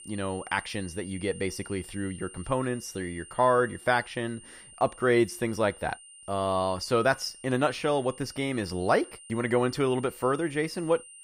you know, actions that you get basically through your components, through your card, your faction, upgrades, things like that. Uh so that's in a nutshell what this game is like. You wanna go into it a little bit further, Jason? What